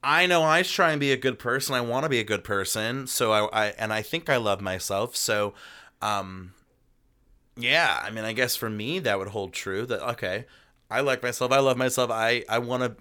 I know I try and be a good person. I want to be a good person. So I, I, and I think I love myself. So, um, yeah. I mean, I guess for me that would hold true. That okay. I like myself, I love myself, I, I